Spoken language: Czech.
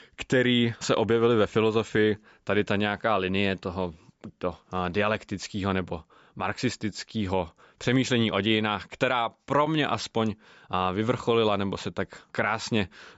který se objevily ve filozofii, tady ta nějaká linie toho to dialektického nebo marxistického přemýšlení o dějinách, která pro mě aspoň vyvrcholila nebo se tak krásně